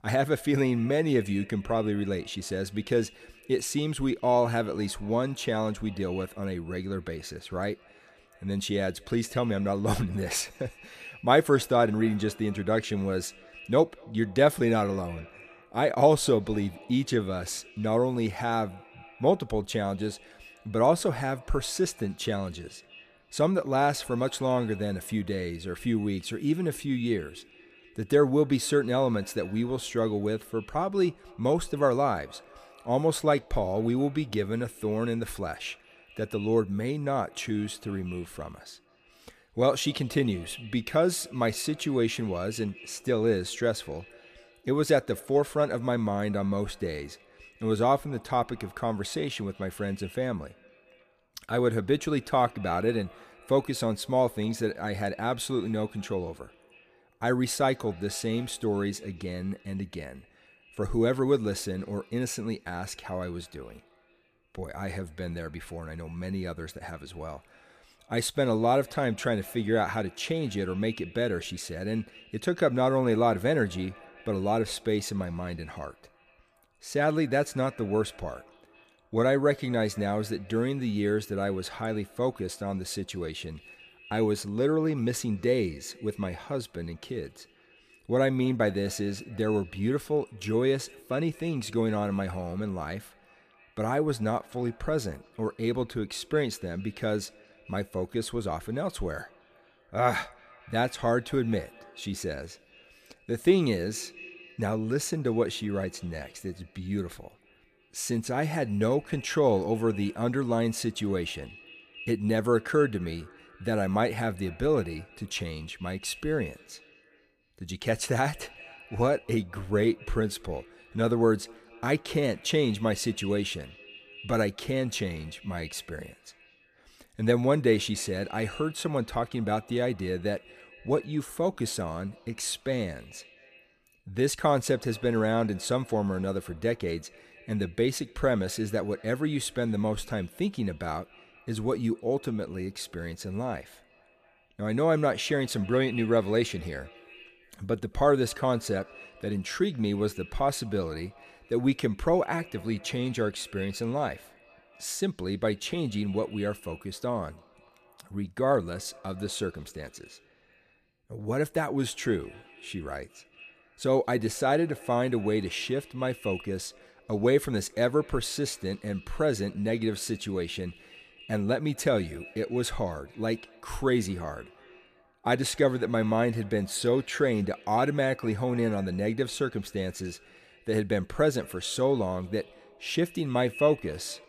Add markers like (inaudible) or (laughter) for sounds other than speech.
I have a feeling many of you can probably relate, she says, because it seems we all have at least one challenge we deal with on a regular basis, right? And then she adds, Please tell me I'm not alone in this. (laughs) My first thought in reading just the introduction was, Nope, you're definitely not alone. I also believe each of us not only have multiple challenges, but also have persistent challenges, some that last for much longer than a few days or a few weeks or even a few years, that there will be certain elements that we will struggle with for probably most of our lives. Almost like Paul, we will be given a thorn in the flesh that the Lord may not choose to remove from us. Well, she continues, because my situation was and still is stressful, it was at the forefront of my mind on most days, and was often the topic of conversation with my friends and family. I would habitually talk about it and focus on small things that I had absolutely no control over. I recycled the same stories again and again for whoever would listen or innocently ask how I was doing. Boy, I have been there before, and I know many others that have as well. I spent a lot of time trying to figure out how to change it or make it better, she said, and it took up not only a lot of energy but a lot of space in my mind and heart sadly that's not the worst part what i recognize now is that during the years that i was highly focused on the situation i was literally missing days with my husband and kids what i mean by this is there were beautiful joyous funny things going on in my home and life but i was not fully present or able to experience them because my focus was often elsewhere ah that's hard to admit she says the thing is, now listen to what she writes next. It's beautiful. Since I had no control over the underlying situation, it never occurred to me that I might have the ability to change my experience. Did you catch that? What a great principle. In other words, I can't change my situation, but I can change my experience. And then one day she said, I heard someone talking about the idea that. What you focus on expands. This concept has been around in some form or another for decades, and the basic premise is that whatever you spend the most time thinking about is what you ultimately experience in life. Now, I know I'm not sharing some brilliant new revelation here, but the part of this concept that intrigued me was the possibility that we can proactively change our experience in life simply by changing what we are focused on, regardless of the circumstances. What if that was true? She writes. So I decided to find a way to shift my focus away from this ever persistent and present negative situation. And let me tell you, it was hard like crazy hard. I discovered that my mind had been so trained to automatically hone in on the negative circumstances that had been present for so long that shifting my focus